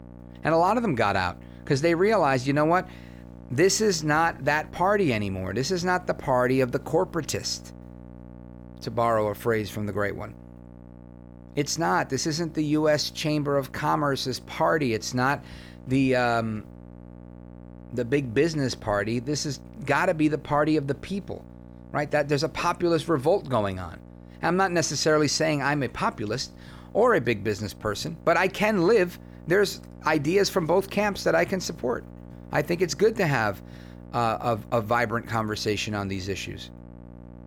And a lot of them got out because they realized, you know what, this is not that party anymore. This is not the party of the corporatist. To borrow a phrase from the great one. It's not. This isn't the U.S. Chamber of Commerce's party. It's not the, um, the big business party. This has got to be the party of the people, right? That there's a populist revolt going on. I'm not necessarily saying I'm a populist or a big business person, but I can live. There's ideas from both camps that I can support. I think it's good to have uh, a, a vibrant conversation on these issues.